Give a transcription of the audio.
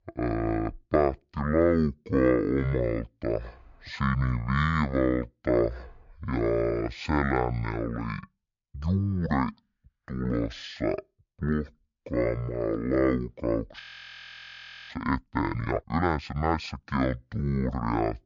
öö, päätti laukoa omalta siniviivalta ja Selänne oli juuri tulossa blokkaamaan laukauksen eteen, ja yleensä näissäkin on tuuria,